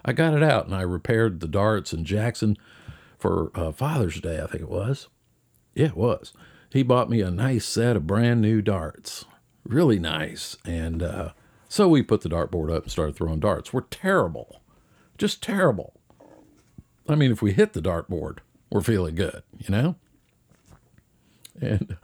I got it out and I repaired the darts and Jackson for uh, Father's Day, I think it was. Yeah, it was. He bought me a nice set of brand new darts. really nice. and uh, so we put the dartboard up and started throwing darts. We're terrible. Just terrible. I mean, if we hit the dartboard, we're feeling good, you know? And